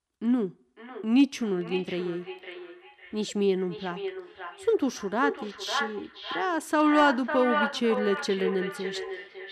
Nu, niciunul dintre ei. Nici mie nu-mi plac. Sunt ușuratici și prea s-au luat după obiceiurile cele nemțești.